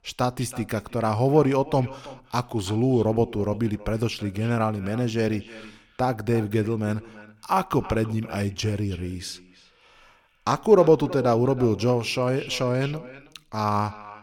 štatistika, ktorá hovorí o tom, akú zlú robotu robili predošli generálni manažéri, tak Dave Gedelman, ako pred ním aj Jerry Reese. Akú robotu teda urobil Joe Schoen a